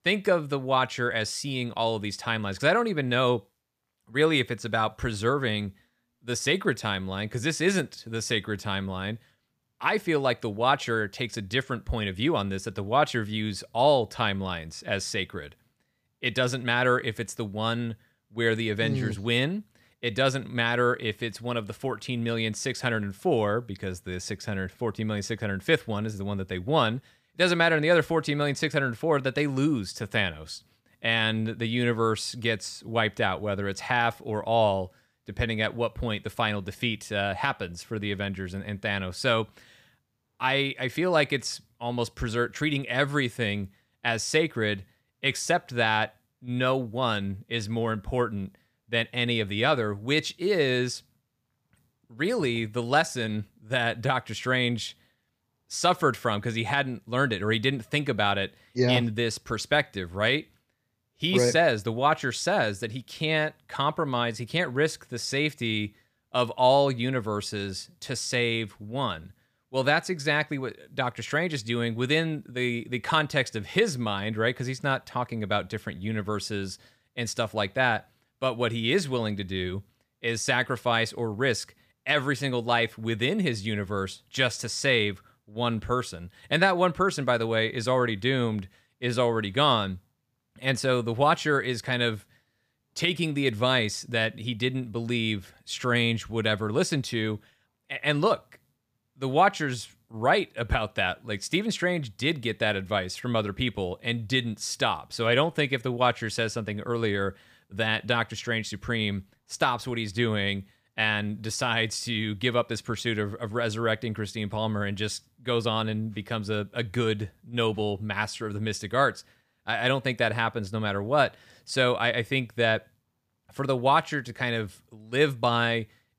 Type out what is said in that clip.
Think of the Watcher as seeing all of these timelines. Because I don't even know really if it's about preserving the sacred timeline, because this isn't the sacred timeline. I feel like the Watcher takes a different point of view on this, that the Watcher views all timelines as sacred. It doesn't matter if it's the one where the Avengers mm-hmm. win, it doesn't matter if it's one of the 14,604, because the 14,605th one is the one that they won. It doesn't matter in the other fourteen million six hundred four that they lose to Thanos and the universe gets wiped out, whether it's half or all, depending at what point the final defeat uh, happens for the Avengers and, and Thanos. So I, I feel like it's almost preserved, treating everything as sacred, except that no one is more important than any of the other, which is really the lesson that Doctor Strange suffered from cuz he hadn't learned it or he didn't think about it yeah. in this perspective, right? He right. says the watcher says that he can't compromise, he can't risk the safety of all universes to save one. Well, that's exactly what Doctor Strange is doing within the the context of his mind, right? Cuz he's not talking about different universes and stuff like that, but what he is willing to do is sacrifice or risk every single life within his universe just to save One person. And that one person, by the way, is already doomed, is already gone. And so the Watcher is kind of taking the advice that he didn't believe Strange would ever listen to. And look, the Watcher's right about that. Like, Stephen Strange did get that advice from other people and didn't stop. So I don't think if the Watcher says something earlier that Dr. Strange Supreme stops what he's doing. And decides to give up this pursuit of, of resurrecting Christine Palmer and just goes on and becomes a, a good, noble master of the mystic arts. I, I don't think that happens no matter what. So I, I think that for the watcher to kind of live by